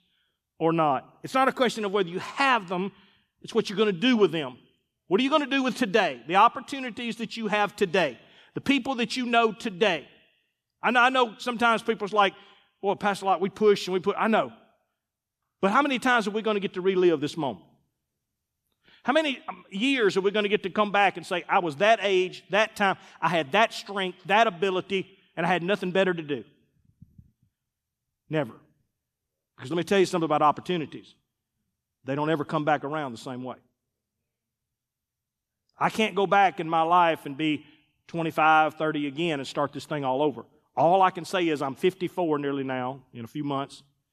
or not. It's not a question of whether you have them; it's what you're going to do with them. What are you going to do with today—the opportunities that you have today, the people that you know today? I know, I know sometimes people's like. Well, Pastor lot, we push and we put I know. But how many times are we going to get to relive this moment? How many years are we going to get to come back and say I was that age, that time, I had that strength, that ability, and I had nothing better to do? Never. Cuz let me tell you something about opportunities. They don't ever come back around the same way. I can't go back in my life and be 25, 30 again and start this thing all over. All I can say is I'm 54 nearly now in a few months.